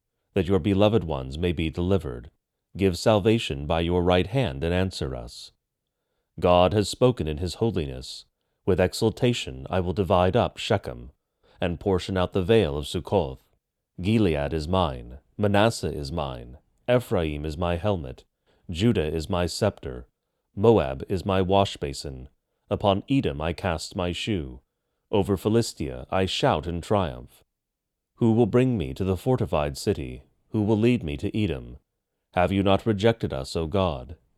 that your beloved ones may be delivered. Give salvation by your right hand and answer us. God has spoken in his holiness. With exultation, I will divide up Shechem, and portion out the veil of Succoth. Gilead is mine. Manasseh is mine. Ephraim is my helmet. Judah is my scepter. Moab is my washbasin. Upon Edom I cast my shoe. Over Philistia I shout in triumph. Who will bring me to the fortified city? Who will lead me to Edom? Have you not rejected us, O God?